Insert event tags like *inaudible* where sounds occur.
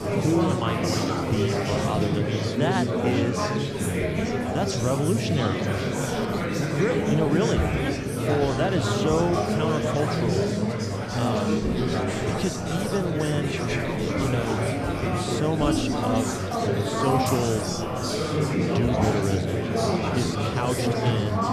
who am I going to be for others? I mean, that is that's revolutionary *laughs* really you know really yeah. for that is so countercultural um yeah. because even when you know so much of social do-gooderism is couched in